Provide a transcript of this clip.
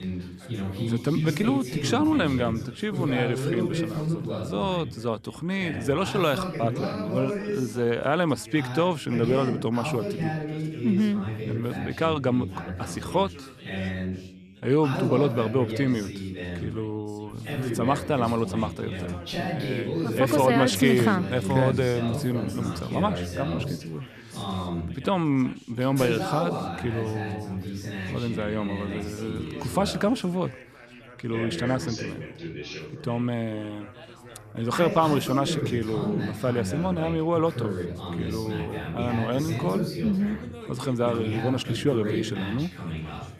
ות... וכאילו, תקשרנו להם גם, תקשיבו, נהיה רווחים בשנה הזאת והזאת, זו התוכנית, זה לא שלא אכפת להם, אבל זה היה להם מספיק טוב שנדבר על זה בתור משהו עתידי. Mm-hmm. ובעיקר גם השיחות היו מטובלות בהרבה אופטימיות, כאילו, אתה צמחת, למה לא צמחת יותר? הפוקוס היה על צמיחה. איפה כן. עוד משקיעים, איפה עוד מוציאים למוצר, ממש, גם משקיעים ציבוריים. ופתאום ביום בהיר אחד, כאילו, לא יודע אם זה היום, אבל זו תקופה של כמה שבועות, כאילו, השתנה הסנטימנט. פתאום, אה, אני זוכר פעם ראשונה שכאילו נפל לי האסימון, היה מאירוע לא טוב, כאילו, היה לנו ארנינג קול, mm-hmm. לא זוכר אם זה היה הרבעון השלישי או הרביעי שלנו.